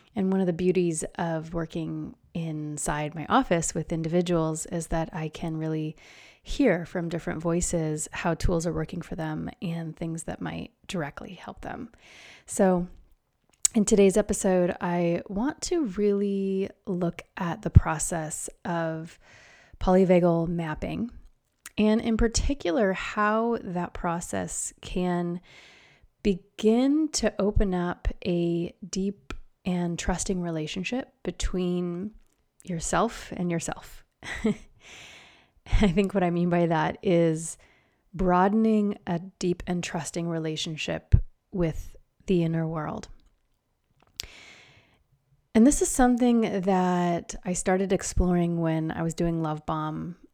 And one of the beauties of working inside my office with individuals is that I can really hear from different voices how tools are working for them and things that might directly help them. So, in today's episode, I want to really look at the process of polyvagal mapping, and in particular, how that process can begin to open up a deep and trusting relationship between yourself and yourself. I think what I mean by that is broadening a deep and trusting relationship with the inner world. And this is something that I started exploring when I was doing Love Bomb